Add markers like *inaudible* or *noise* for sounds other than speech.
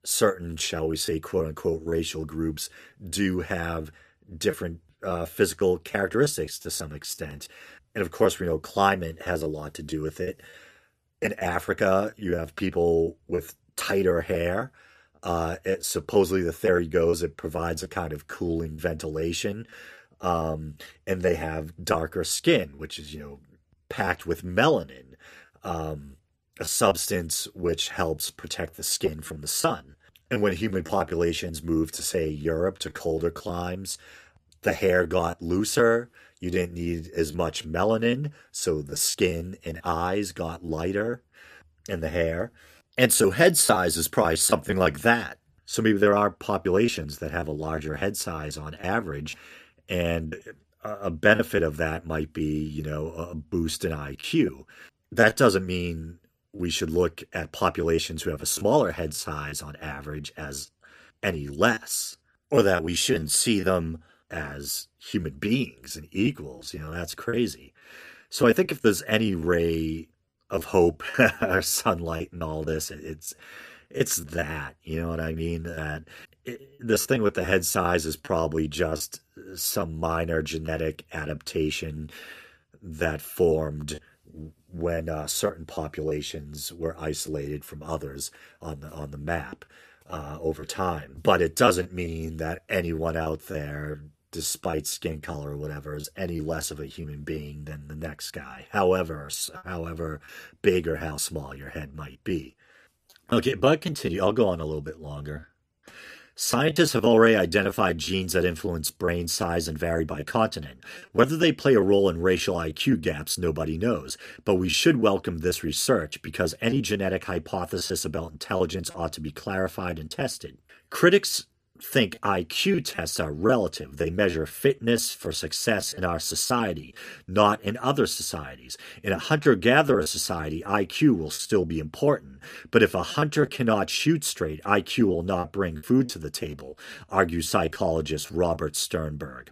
certain shall we say quote unquote racial groups do have different uh physical characteristics to some extent, and of course, we know climate has a lot to do with it in Africa. you have people with tighter hair uh it supposedly the theory goes it provides a kind of cooling ventilation um and they have darker skin, which is you know packed with melanin um a substance which helps protect the skin from the sun. and when human populations moved to, say, europe, to colder climes, the hair got looser. you didn't need as much melanin, so the skin and eyes got lighter. and the hair. and so head size is probably something like that. so maybe there are populations that have a larger head size on average. and a benefit of that might be, you know, a boost in iq. that doesn't mean. We should look at populations who have a smaller head size on average as any less, or that we shouldn't see them as human beings and equals. You know that's crazy. So I think if there's any ray of hope *laughs* or sunlight in all this, it's it's that. You know what I mean? That it, this thing with the head size is probably just some minor genetic adaptation that formed. When uh, certain populations were isolated from others on the on the map uh, over time, but it doesn't mean that anyone out there, despite skin color or whatever, is any less of a human being than the next guy. However, however big or how small your head might be, okay. But continue. I'll go on a little bit longer. Scientists have already identified genes that influence brain size and vary by continent. Whether they play a role in racial IQ gaps, nobody knows, but we should welcome this research because any genetic hypothesis about intelligence ought to be clarified and tested. Critics Think IQ tests are relative. They measure fitness for success in our society, not in other societies. In a hunter gatherer society, IQ will still be important, but if a hunter cannot shoot straight, IQ will not bring food to the table, argues psychologist Robert Sternberg.